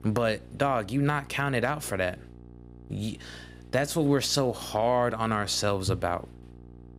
but dog you not counted out for that that's what we're so hard on ourselves about